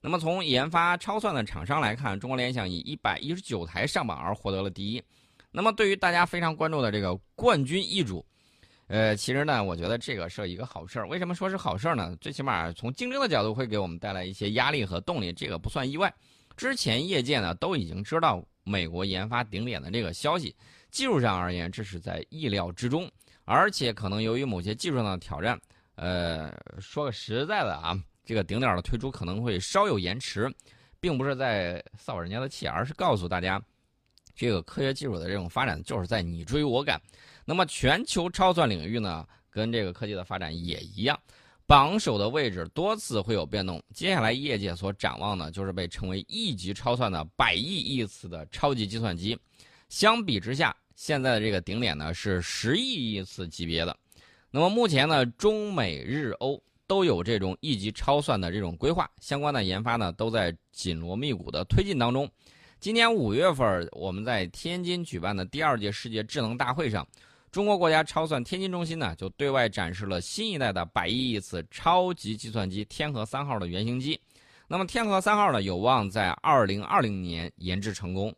那么从研发超算的厂商来看，中国联想以一百一十九台上榜而获得了第一。那么对于大家非常关注的这个冠军易主。呃，其实呢，我觉得这个是一个好事儿。为什么说是好事儿呢？最起码从竞争的角度，会给我们带来一些压力和动力，这个不算意外。之前业界呢都已经知道美国研发顶点的这个消息，技术上而言，这是在意料之中。而且可能由于某些技术上的挑战，呃，说个实在的啊，这个顶点的推出可能会稍有延迟，并不是在扫人家的气，而是告诉大家。这个科学技术的这种发展，就是在你追我赶。那么，全球超算领域呢，跟这个科技的发展也一样，榜首的位置多次会有变动。接下来，业界所展望的，就是被称为一级超算的百亿亿次的超级计算机。相比之下，现在的这个顶点呢，是十亿亿次级别的。那么，目前呢，中美日欧都有这种一级超算的这种规划，相关的研发呢，都在紧锣密鼓的推进当中。今年五月份，我们在天津举办的第二届世界智能大会上，中国国家超算天津中心呢就对外展示了新一代的百亿亿次超级计算机“天河三号”的原型机。那么“天河三号呢”呢有望在2020年研制成功